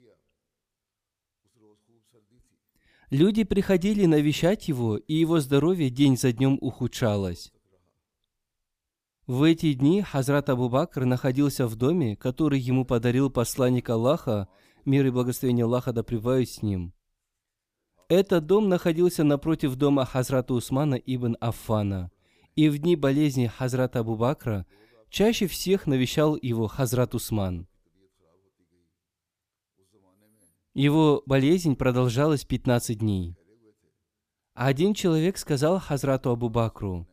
Люди приходили навещать его, и его здоровье день за днем ухудшалось. В эти дни Хазрат Абу Бакр находился в доме, который ему подарил посланник Аллаха, мир и благословение Аллаха да с ним. Этот дом находился напротив дома Хазрата Усмана ибн Афана, и в дни болезни Хазрата Абу Бакра чаще всех навещал его Хазрат Усман. Его болезнь продолжалась 15 дней. Один человек сказал Хазрату Абу Бакру,